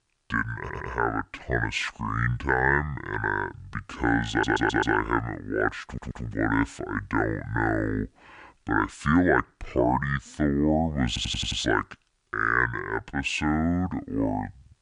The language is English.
didn't have a ton of screen time and I, because i haven't watched what if i don't know but i feel like party thor was like an episode or